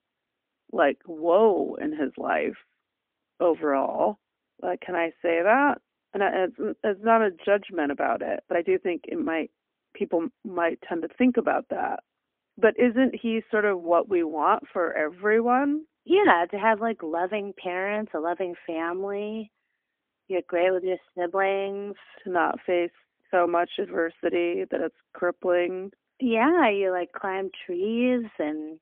like woe in his life, overall. Like, can I say that? And it's it's not a judgment about it, but I do think it might people might tend to think about that. But isn't he sort of what we want for everyone? You yeah, know, to have like loving parents, a loving family, you're great with your siblings. To not face so much adversity that it's crippling. Yeah, you like climb trees and